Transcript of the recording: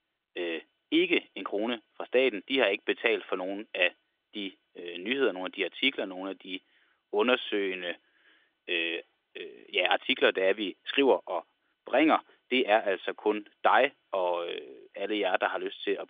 øh, ikke en krone fra staten. De har ikke betalt for nogen af de øh, nyheder, nogle af de artikler, nogle af de undersøgende øh, øh, ja, artikler, der er, vi skriver og Ringer, det er altså kun dig og øh, alle jer, der har lyst til at